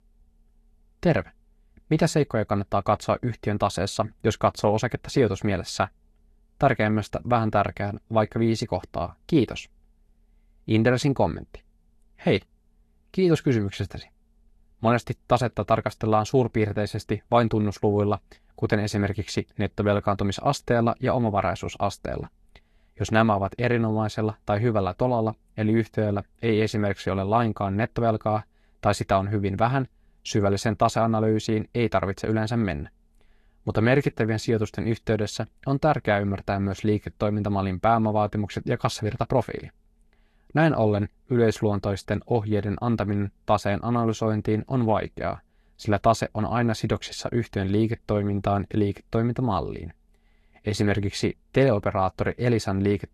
Terve. Mitä seikkoja kannattaa katsoa yhtiön taseessa, jos katsoo osaketta sijoitusmielessä? Tärkeimmästä vähän tärkeän, vaikka viisi kohtaa. Kiitos. Inderesin kommentti. Hei, kiitos kysymyksestäsi. Monesti tasetta tarkastellaan suurpiirteisesti vain tunnusluvuilla, kuten esimerkiksi nettovelkaantumisasteella ja omavaraisuusasteella. Jos nämä ovat erinomaisella tai hyvällä tolalla, eli yhteydellä ei esimerkiksi ole lainkaan nettovelkaa tai sitä on hyvin vähän, syvälliseen taseanalyysiin ei tarvitse yleensä mennä. Mutta merkittävien sijoitusten yhteydessä on tärkeää ymmärtää myös liiketoimintamallin pääomavaatimukset ja kassavirtaprofiili. Näin ollen yleisluontoisten ohjeiden antaminen taseen analysointiin on vaikeaa, sillä tase on aina sidoksissa yhteen liiketoimintaan ja liiketoimintamalliin. Esimerkiksi teleoperaattori Elisan